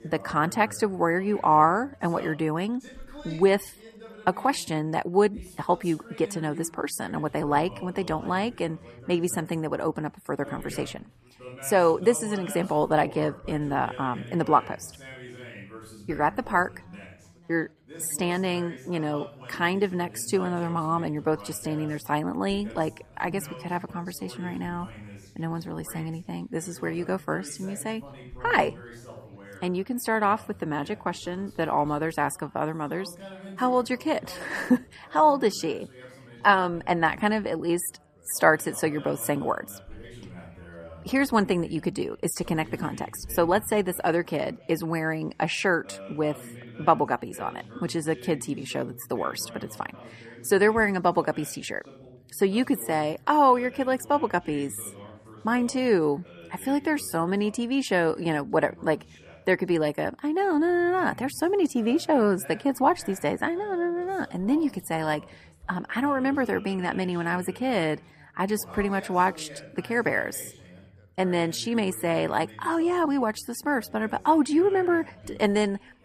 the context of where you are and what you're doing with a question that would help you get to know this person and what they like and what they don't like and maybe something that would open up a further conversation so this is an example that i give in the um, in the blog post you're at the park you're standing you know kind of next to another mom and you're both just standing there silently like i guess we could have a conversation right now but no one's really saying anything this is where you go first and you say hi and you can start off with the magic question that all mothers ask of other mothers how old's your kid how old is she um, and that kind of at least starts it so you're both saying words here's one thing that you could do is to connect the context so let's say this other kid is wearing a shirt with Bubble Guppies on it, which is a kid TV show that's the worst, but it's fine. So they're wearing a Bubble Guppies T-shirt. So you could say, "Oh, your kid likes Bubble Guppies. Mine too. I feel like there's so many TV shows. You know, whatever. Like there could be like a. I know, no, no, no. There's so many TV shows that kids watch these days. I know, no, no, no. And then you could say, like, um, I don't remember there being that many when I was a kid. I just pretty much watched the Care Bears and then she may say like oh yeah we watched the smurfs but, but oh do you remember and then